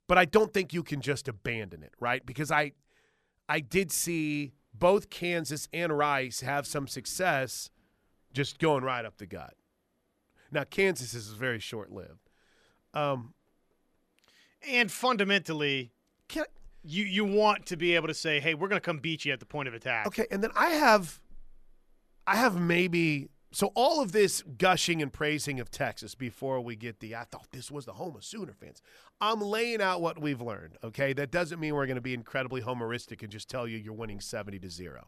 but I don't think you can just abandon it, right? Because I I did see both Kansas and Rice have some success just going right up the gut. Now, Kansas is very short lived. Um, and fundamentally, can I, you you want to be able to say, hey, we're going to come beat you at the point of attack. Okay. And then I have, I have maybe. So all of this gushing and praising of Texas before we get the I thought this was the home of sooner fans. I'm laying out what we've learned, okay? That doesn't mean we're going to be incredibly homeristic and just tell you you're winning 70 to 0.